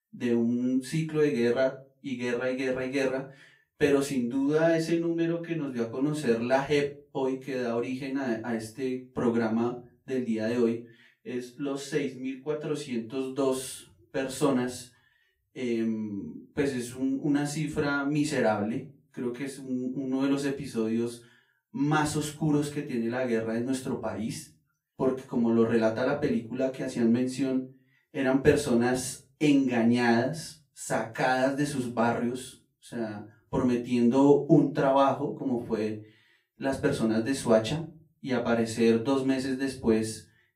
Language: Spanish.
de un ciclo de guerra y guerra y guerra y guerra. Pero sin duda ese número que nos dio a conocer la JEP hoy que da origen a, a este programa del día de hoy es los 6.402 personas, eh, pues es un, una cifra miserable, creo que es un, uno de los episodios más oscuros que tiene la guerra en nuestro país, porque como lo relata la película que hacían mención eran personas engañadas, sacadas de sus barrios, o sea... Prometiendo un trabajo, como fue las personas de Suacha, y aparecer dos meses después